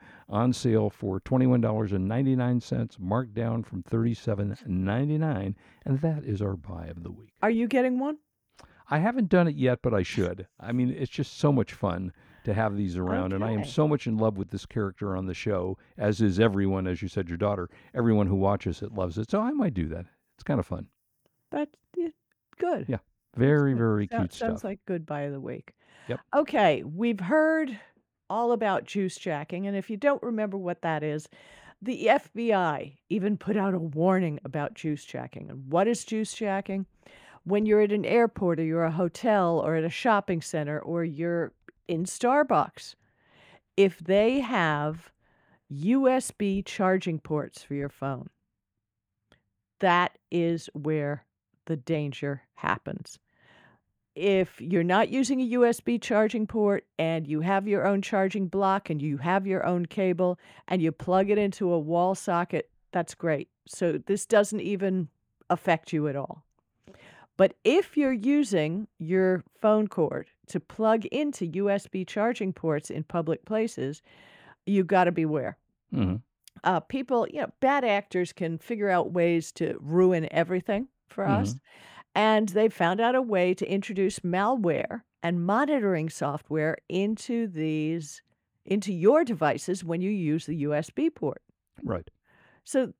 on sale for $21.99, marked down from $37.99. And that is our buy of the week. Are you getting one? I haven't done it yet, but I should. I mean, it's just so much fun to have these around. Okay. And I am so much in love with this character on the show, as is everyone, as you said, your daughter. Everyone who watches it loves it. So I might do that. It's kind of fun. That's yeah, good. Yeah. Very, good. very so- cute sounds stuff. Sounds like goodbye of the week. Yep. Okay. We've heard all about juice jacking. And if you don't remember what that is, the FBI even put out a warning about juice jacking. And what is juice jacking? When you're at an airport or you're at a hotel or at a shopping center or you're in Starbucks, if they have USB charging ports for your phone, that is where the danger happens. If you're not using a USB charging port and you have your own charging block and you have your own cable and you plug it into a wall socket, that's great. So this doesn't even affect you at all. But if you're using your phone cord to plug into USB charging ports in public places, you've got to beware. Mm-hmm. Uh, people, you know, bad actors can figure out ways to ruin everything for mm-hmm. us. And they found out a way to introduce malware and monitoring software into these into your devices when you use the USB port. Right. So